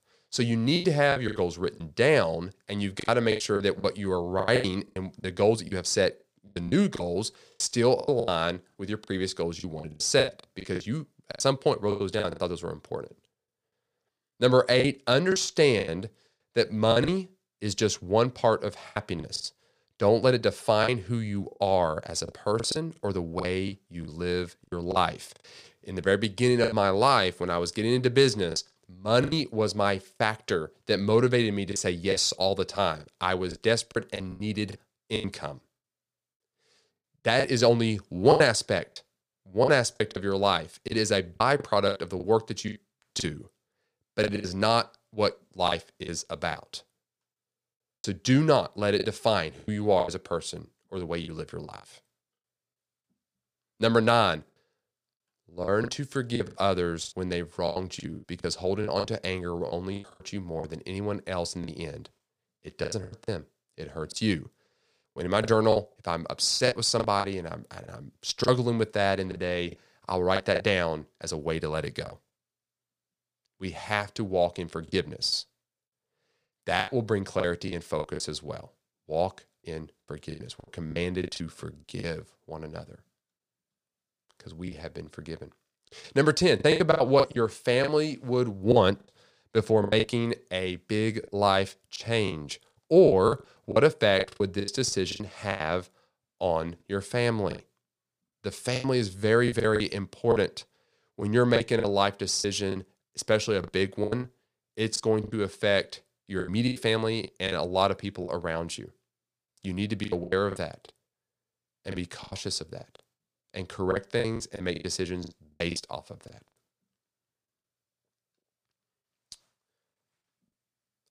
So you need to have your goals written down, and you've got to make sure that what you are writing and the goals that you have set, the new goals, still align with your previous goals you wanted to set because you at some point wrote those down and thought those were important number eight understand that money is just one part of happiness don't let it define who you are as a person or the way you live your life in the very beginning of my life when i was getting into business money was my factor that motivated me to say yes all the time i was desperate and needed income that is only one aspect one aspect of your life, it is a byproduct of the work that you do, but it is not what life is about. So do not let it define who you are as a person or the way you live your life. Number nine, learn to forgive others when they've wronged you because holding on to anger will only hurt you more than anyone else in the end. It doesn't hurt them, it hurts you. In my journal, if I'm upset with somebody and I'm, and I'm struggling with that in the day, I'll write that down as a way to let it go. We have to walk in forgiveness. That will bring clarity and focus as well. Walk in forgiveness. We're commanded to forgive one another because we have been forgiven. Number 10, think about what your family would want before making a big life change. Or, what effect would this decision have on your family? The family is very, very important. When you're making a life decision, especially a big one, it's going to affect your immediate family and a lot of people around you. You need to be aware of that and be cautious of that and correct things and make decisions based off of that.